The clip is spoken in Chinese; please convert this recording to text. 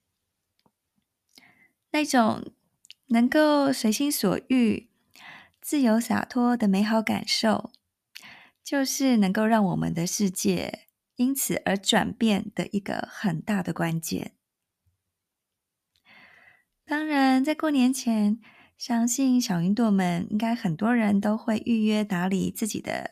，那种能够随心所欲、自由洒脱的美好感受，就是能够让我们的世界。因此而转变的一个很大的关键。当然，在过年前，相信小云朵们应该很多人都会预约打理自己的